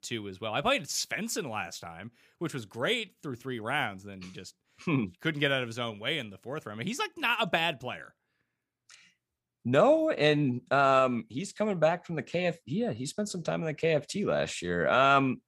as well. I played Svensson last time, which was great through three rounds, and then he just he couldn't get out of his own way in the fourth round. I mean, he's like not a bad player no and um he's coming back from the KFT yeah he spent some time in the KFT last year um